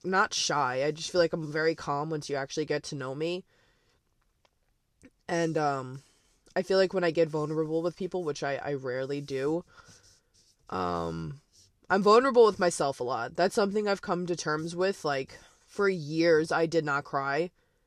not shy. I just feel like I'm very calm once you actually get to know me. And um I feel like when I get vulnerable with people, which I I rarely do, um I'm vulnerable with myself a lot. That's something I've come to terms with like for years I did not cry.